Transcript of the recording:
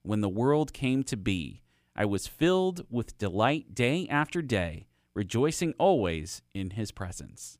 when the world came to be i was filled with delight day after day rejoicing always in his presence.